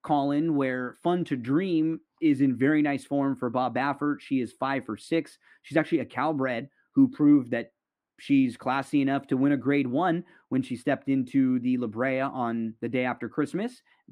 Colin, where fun to dream is in very nice form for Bob Baffert. She is five for six. She's actually a cowbred who proved that. She's classy enough to win a grade one when she stepped into the La Brea on the day after Christmas.